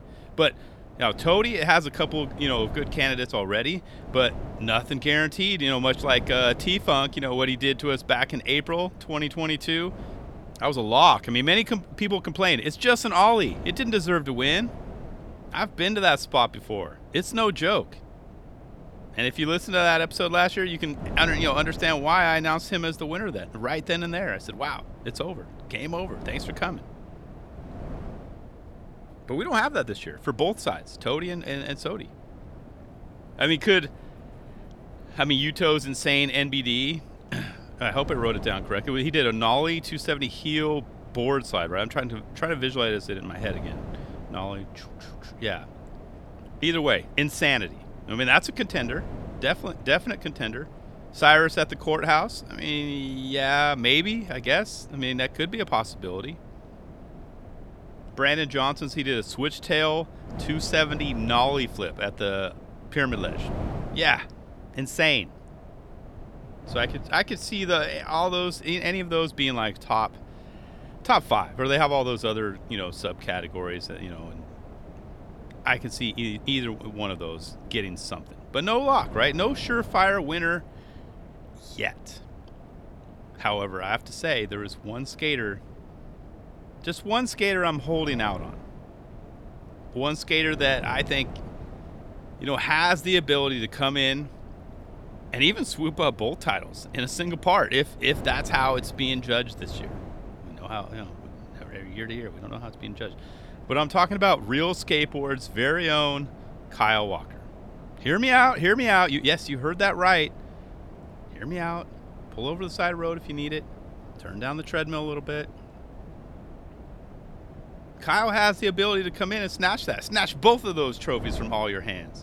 But you know, it has a couple, you know, of good candidates already, but nothing guaranteed, you know, much like uh T Funk, you know, what he did to us back in April 2022. That was a lock. I mean, many com- people complain. It's just an Ollie. It didn't deserve to win. I've been to that spot before. It's no joke. And if you listen to that episode last year, you can you know understand why I announced him as the winner That right then and there. I said, wow, it's over. Came over. Thanks for coming. But we don't have that this year for both sides, Toadie and, and Sody. I mean, could, I mean, Uto's insane NBD. I hope I wrote it down correctly. He did a nollie two seventy heel board slide, right? I'm trying to try to visualize it in my head again. Nollie, ch- ch- ch- yeah. Either way, insanity. I mean, that's a contender, definite, definite contender. Cyrus at the courthouse. I mean, yeah, maybe. I guess. I mean, that could be a possibility. Brandon Johnson's. He did a switch tail two seventy nollie flip at the pyramid Legend. Yeah, insane. So I could I could see the all those any of those being like top top five or they have all those other you know subcategories that you know and I can see either one of those getting something but no lock right no surefire winner yet. However, I have to say there is one skater, just one skater I'm holding out on. One skater that I think, you know, has the ability to come in and even swoop up both titles in a single part if if that's how it's being judged this year we know how you know every year to year we don't know how it's being judged but i'm talking about real skateboards very own kyle walker hear me out hear me out you, yes you heard that right hear me out pull over the side road if you need it turn down the treadmill a little bit kyle has the ability to come in and snatch that snatch both of those trophies from all your hands